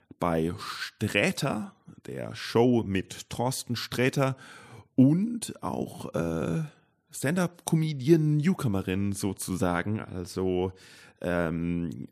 bei Sträter, der Show mit Thorsten Sträter, und auch äh stand-up-comedian-newcomerin sozusagen also